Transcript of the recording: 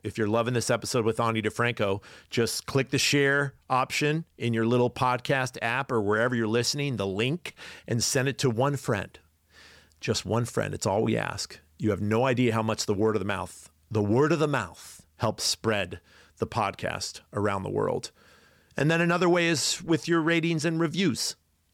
if you're loving this episode with andy DeFranco, just click the share option in your little podcast app or wherever you're listening, the link and send it to one friend. Just one friend. It's all we ask. You have no idea how much the word of the mouth, the word of the mouth helps spread the podcast around the world. And then another way is with your ratings and reviews,